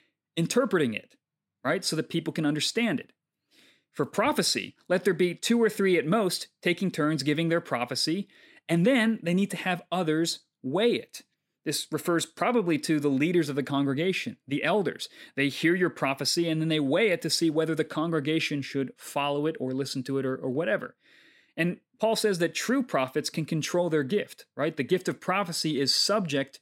interpreting it, right? So that people can understand it. For prophecy, let there be two or three at most taking turns giving their prophecy, and then they need to have others weigh it. This refers probably to the leaders of the congregation, the elders. They hear your prophecy and then they weigh it to see whether the congregation should follow it or listen to it or, or whatever. And Paul says that true prophets can control their gift, right? The gift of prophecy is subject